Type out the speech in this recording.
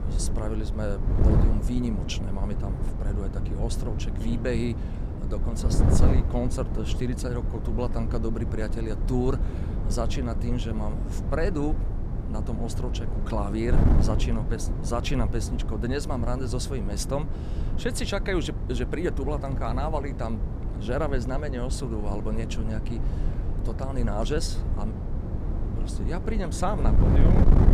spravili sme pódium výnimočné, máme tam vpredu aj taký ostrovček, mm. výbehy, dokonca celý koncert 40 rokov Tublatanka, dobrí priatelia, túr, začína tým, že mám vpredu na tom ostrovčeku klavír, a začínam pesničko, dnes mám rande so svojím mestom, všetci čakajú, že, že príde Tublatanka a návalí tam žeravé znamenie osudu alebo niečo nejaký totálny a proste. Ja prídem sám na podiu,